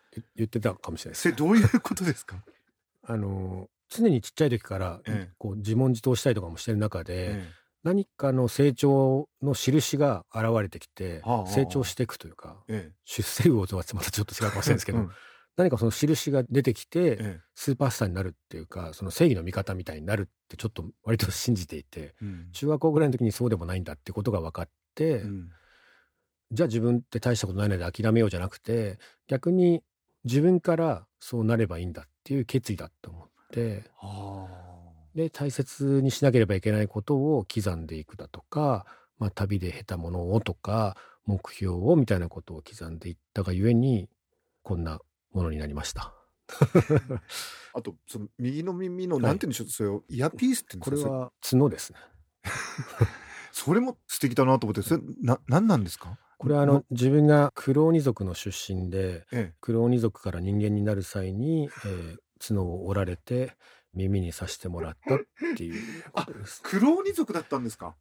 言ってたかもしれないですね。どうていうことですか 、あのー、常にちっちゃい時からこう、ええ、自問自答したりとかもしてる中で、ええ、何かの成長の印が現れてきてああ成長していくというかああ、ええ、出世魚とはまたちょっと違うかもしれないませんんですけど。うん何かその印が出てきてスーパースターになるっていうかその正義の味方みたいになるってちょっと割と信じていて中学校ぐらいの時にそうでもないんだってことが分かってじゃあ自分って大したことないので諦めようじゃなくて逆に自分からそうなればいいんだっていう決意だと思ってで大切にしなければいけないことを刻んでいくだとかまあ旅で下手ものをとか目標をみたいなことを刻んでいったがゆえにこんな。ものになりました あとその右の耳のなんていうんでしょう、はい、それをイヤーピースってんですかこれは角ですねそれも素敵だなと思って それな何な,なんですかこれはあの自分がクローニ族の出身で、ええ、クローニ族から人間になる際に角を折られて耳に刺してもらったっていうあ、クローニ族だったんですか